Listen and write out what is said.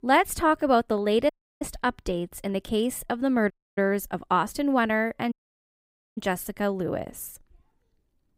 Let's talk about the latest updates in the case of the murders of Austin Wenner and Jessica Lewis.